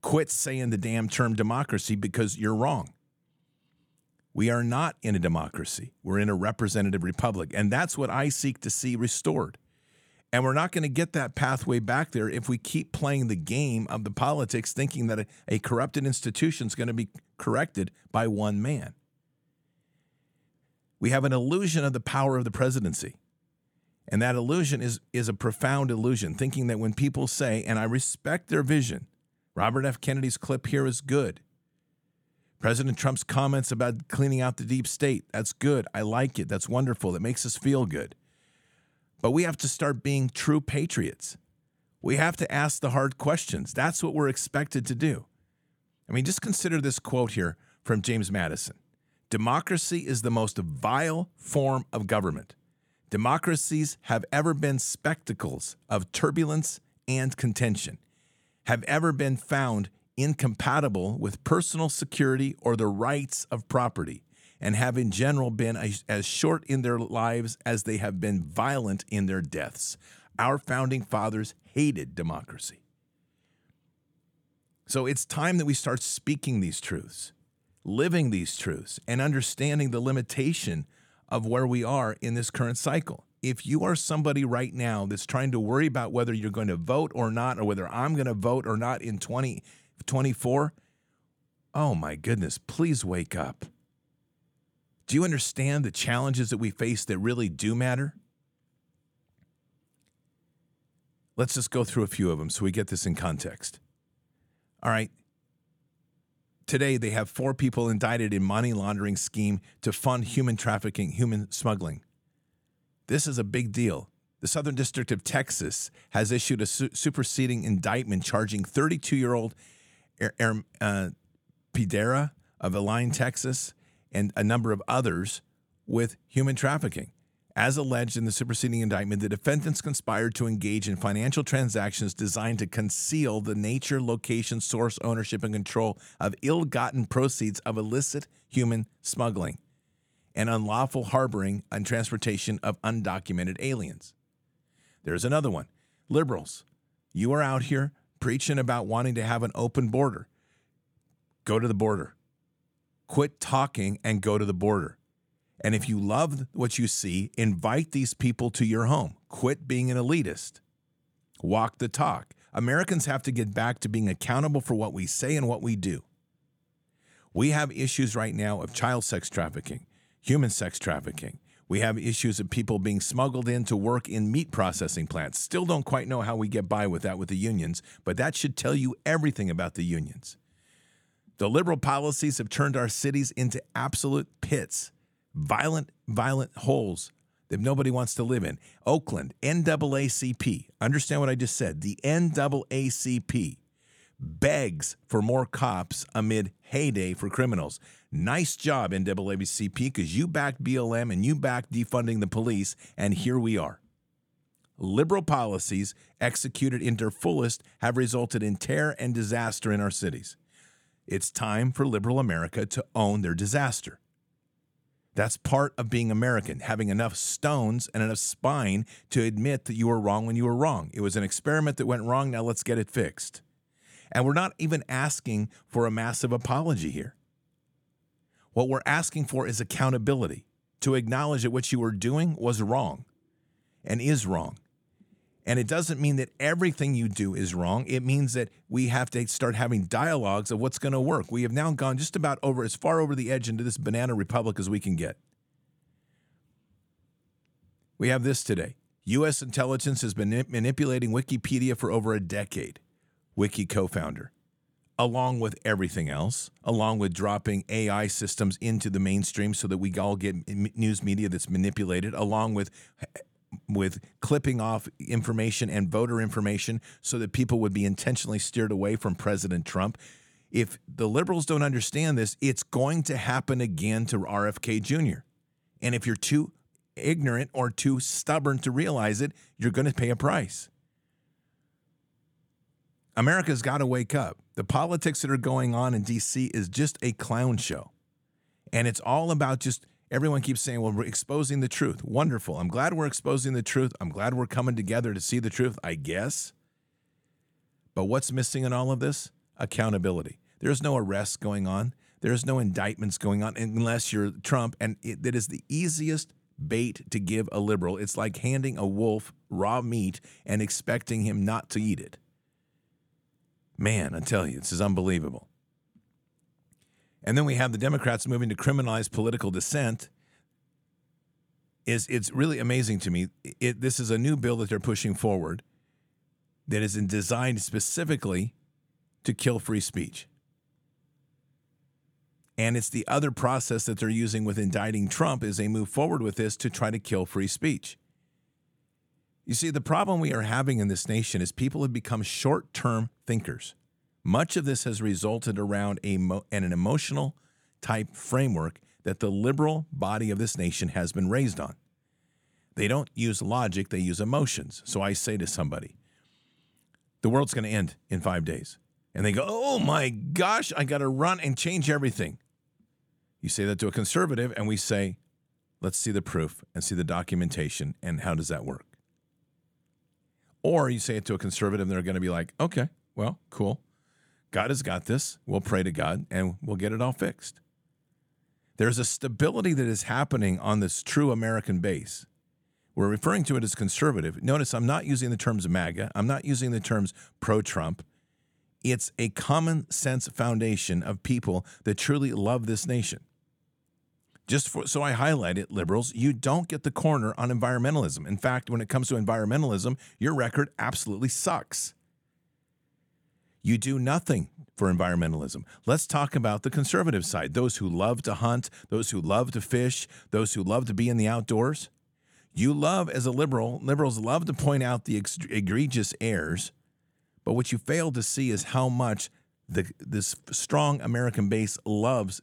quit saying the damn term democracy because you're wrong. We are not in a democracy, we're in a representative republic. And that's what I seek to see restored. And we're not going to get that pathway back there if we keep playing the game of the politics, thinking that a corrupted institution is going to be corrected by one man. We have an illusion of the power of the presidency. And that illusion is, is a profound illusion, thinking that when people say, and I respect their vision, Robert F. Kennedy's clip here is good. President Trump's comments about cleaning out the deep state, that's good. I like it. That's wonderful. That makes us feel good but we have to start being true patriots. We have to ask the hard questions. That's what we're expected to do. I mean, just consider this quote here from James Madison. Democracy is the most vile form of government. Democracies have ever been spectacles of turbulence and contention. Have ever been found incompatible with personal security or the rights of property. And have in general been as short in their lives as they have been violent in their deaths. Our founding fathers hated democracy. So it's time that we start speaking these truths, living these truths, and understanding the limitation of where we are in this current cycle. If you are somebody right now that's trying to worry about whether you're going to vote or not, or whether I'm going to vote or not in 2024, 20, oh my goodness, please wake up. Do you understand the challenges that we face that really do matter? Let's just go through a few of them so we get this in context. All right. Today, they have four people indicted in money laundering scheme to fund human trafficking, human smuggling. This is a big deal. The Southern District of Texas has issued a su- superseding indictment charging 32-year-old er- er- uh, Pidera of Align, Texas... And a number of others with human trafficking. As alleged in the superseding indictment, the defendants conspired to engage in financial transactions designed to conceal the nature, location, source, ownership, and control of ill gotten proceeds of illicit human smuggling and unlawful harboring and transportation of undocumented aliens. There's another one. Liberals, you are out here preaching about wanting to have an open border. Go to the border. Quit talking and go to the border. And if you love what you see, invite these people to your home. Quit being an elitist. Walk the talk. Americans have to get back to being accountable for what we say and what we do. We have issues right now of child sex trafficking, human sex trafficking. We have issues of people being smuggled in to work in meat processing plants. Still don't quite know how we get by with that with the unions, but that should tell you everything about the unions. The liberal policies have turned our cities into absolute pits, violent, violent holes that nobody wants to live in. Oakland, NAACP, understand what I just said. The NAACP begs for more cops amid heyday for criminals. Nice job, NAACP, because you backed BLM and you backed defunding the police, and here we are. Liberal policies executed in their fullest have resulted in terror and disaster in our cities. It's time for liberal America to own their disaster. That's part of being American, having enough stones and enough spine to admit that you were wrong when you were wrong. It was an experiment that went wrong, now let's get it fixed. And we're not even asking for a massive apology here. What we're asking for is accountability, to acknowledge that what you were doing was wrong and is wrong. And it doesn't mean that everything you do is wrong. It means that we have to start having dialogues of what's going to work. We have now gone just about over as far over the edge into this banana republic as we can get. We have this today US intelligence has been manipulating Wikipedia for over a decade, Wiki co founder, along with everything else, along with dropping AI systems into the mainstream so that we all get news media that's manipulated, along with. With clipping off information and voter information so that people would be intentionally steered away from President Trump. If the liberals don't understand this, it's going to happen again to RFK Jr. And if you're too ignorant or too stubborn to realize it, you're going to pay a price. America's got to wake up. The politics that are going on in DC is just a clown show. And it's all about just. Everyone keeps saying, well, we're exposing the truth. Wonderful. I'm glad we're exposing the truth. I'm glad we're coming together to see the truth, I guess. But what's missing in all of this? Accountability. There's no arrests going on, there's no indictments going on unless you're Trump. And that is the easiest bait to give a liberal. It's like handing a wolf raw meat and expecting him not to eat it. Man, I tell you, this is unbelievable. And then we have the Democrats moving to criminalize political dissent. It's really amazing to me. This is a new bill that they're pushing forward that is designed specifically to kill free speech. And it's the other process that they're using with indicting Trump as they move forward with this to try to kill free speech. You see, the problem we are having in this nation is people have become short term thinkers. Much of this has resulted around a, an, an emotional type framework that the liberal body of this nation has been raised on. They don't use logic, they use emotions. So I say to somebody, the world's going to end in five days. And they go, oh my gosh, I got to run and change everything. You say that to a conservative, and we say, let's see the proof and see the documentation. And how does that work? Or you say it to a conservative, and they're going to be like, okay, well, cool. God has got this. We'll pray to God and we'll get it all fixed. There's a stability that is happening on this true American base. We're referring to it as conservative. Notice I'm not using the terms of MAGA, I'm not using the terms pro Trump. It's a common sense foundation of people that truly love this nation. Just for, so I highlight it, liberals, you don't get the corner on environmentalism. In fact, when it comes to environmentalism, your record absolutely sucks. You do nothing for environmentalism. Let's talk about the conservative side those who love to hunt, those who love to fish, those who love to be in the outdoors. You love, as a liberal, liberals love to point out the ex- egregious errors, but what you fail to see is how much the, this strong American base loves